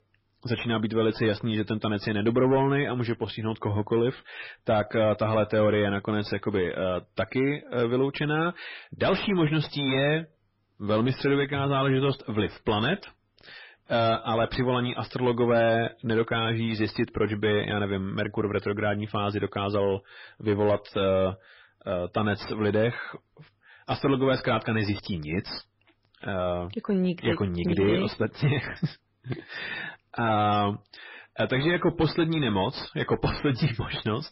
začíná být velice jasný, že ten tanec je nedobrovolný a může postihnout kohokoliv, tak tahle teorie je nakonec jakoby taky vyloučená. Další možností je velmi středověká záležitost vliv planet, ale přivolání astrologové nedokáží zjistit, proč by, já nevím, Merkur v retrográdní fázi dokázal vyvolat tanec v lidech. Astrologové zkrátka nezjistí nic. Jako nikdy. Jako nikdy. nikdy. ostatně. A uh, Takže jako poslední nemoc, jako poslední